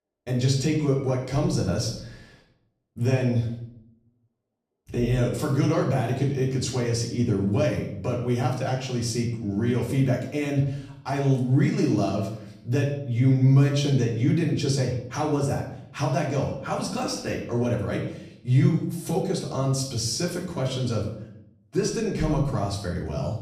and just take what, what comes at us, then you know, for good or bad, it could it could sway us either way. But we have to actually seek real feedback. And I really love that you mentioned that you didn't just say how was that, how'd that go, how was class today, or whatever. Right? You focused on specific questions of this didn't come across very well.